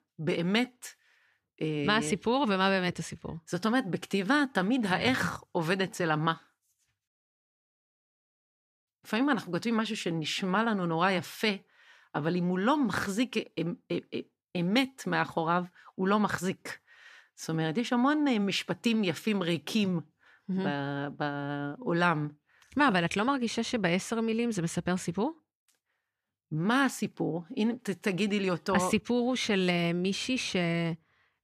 באמת... מה הסיפור eh, ומה באמת הסיפור. זאת אומרת, בכתיבה תמיד האיך עובד אצל המה, לפעמים אנחנו כותבים משהו שנשמע לנו נורא יפה, אבל אם הוא לא מחזיק אמ, אמ, אמ, אמת מאחוריו, הוא לא מחזיק. זאת אומרת, יש המון משפטים יפים ריקים. ב- בעולם. מה, אבל את לא מרגישה שבעשר מילים זה מספר סיפור? מה הסיפור? הנה, ת- תגידי לי אותו. הסיפור הוא של מישהי